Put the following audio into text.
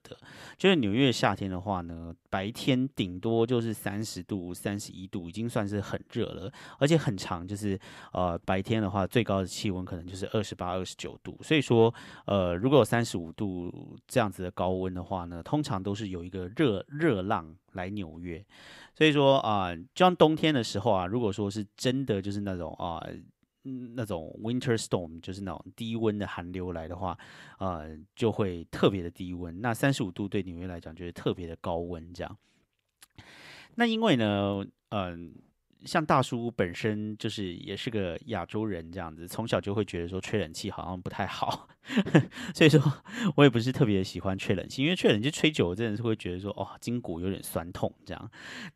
的。就是纽约夏天的话呢，白天顶多就是三十度、三十一度，已经算是很热了，而且很长。就是呃白天的话，最高的气温可能就是二十八、二十九度。所以说，呃，如果有三十五度这样子的高温的话呢，通常都是有一个热热浪。来纽约，所以说啊、呃，就像冬天的时候啊，如果说是真的就是那种啊、呃，那种 winter storm，就是那种低温的寒流来的话，呃，就会特别的低温。那三十五度对纽约来讲就是特别的高温，这样。那因为呢，嗯、呃。像大叔本身就是也是个亚洲人，这样子从小就会觉得说吹冷气好像不太好，呵呵所以说我也不是特别喜欢吹冷气，因为吹冷气吹久了真的是会觉得说哦筋骨有点酸痛这样